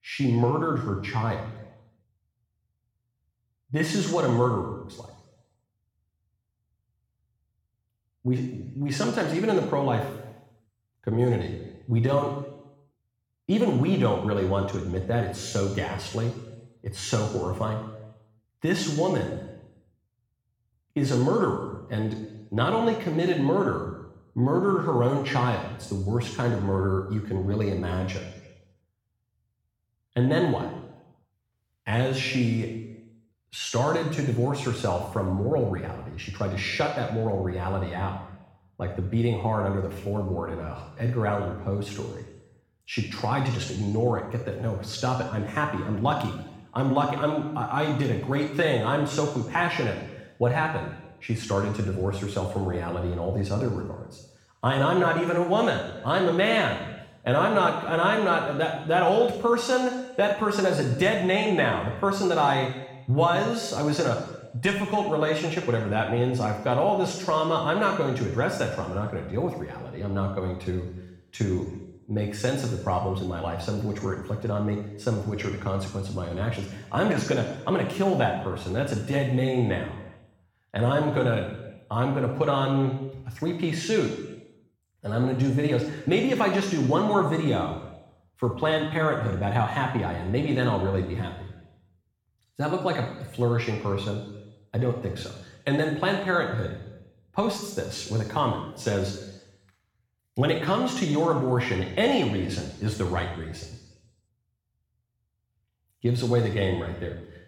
She murdered her child. This is what a murderer looks like. We, we sometimes, even in the pro life community, we don't, even we don't really want to admit that. It's so ghastly, it's so horrifying. This woman is a murderer and not only committed murder, murdered her own child. It's the worst kind of murder you can really imagine. And then what? As she started to divorce herself from moral reality, she tried to shut that moral reality out, like the beating heart under the floorboard in a Edgar Allan Poe story. She tried to just ignore it, get that no, stop it. I'm happy. I'm lucky. I'm lucky. i I'm, I did a great thing. I'm so compassionate. What happened? She started to divorce herself from reality in all these other regards. I, and I'm not even a woman. I'm a man. And I'm not and I'm not that, that old person, that person has a dead name now. The person that I was, I was in a difficult relationship, whatever that means. I've got all this trauma. I'm not going to address that trauma. I'm not going to deal with reality. I'm not going to to make sense of the problems in my life, some of which were inflicted on me, some of which are the consequence of my own actions. I'm just going to I'm going to kill that person. That's a dead name now. And I'm going to I'm going to put on a three-piece suit. And I'm going to do videos. Maybe if I just do one more video for Planned Parenthood about how happy I am, maybe then I'll really be happy. Does that look like a, a flourishing person? I don't think so. And then Planned Parenthood posts this with a comment says, When it comes to your abortion, any reason is the right reason. Gives away the game right there.